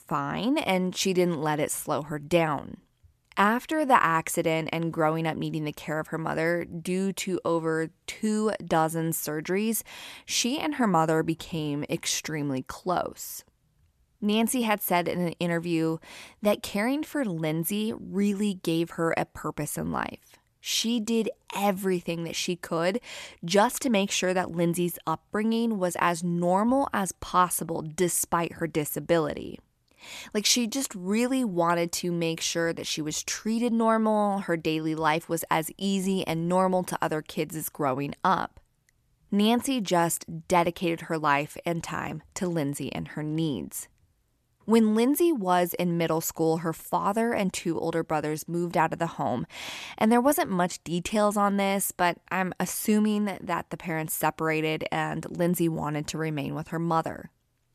fine and she didn't let it slow her down. After the accident and growing up needing the care of her mother due to over two dozen surgeries, she and her mother became extremely close. Nancy had said in an interview that caring for Lindsay really gave her a purpose in life. She did everything that she could just to make sure that Lindsay's upbringing was as normal as possible despite her disability like she just really wanted to make sure that she was treated normal her daily life was as easy and normal to other kids as growing up nancy just dedicated her life and time to lindsay and her needs when lindsay was in middle school her father and two older brothers moved out of the home and there wasn't much details on this but i'm assuming that the parents separated and lindsay wanted to remain with her mother.